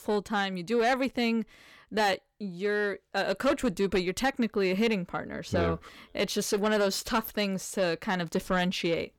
full time? You do everything that you're a coach would do, but you're technically a hitting partner. So yeah. it's just one of those tough things to kind of differentiate.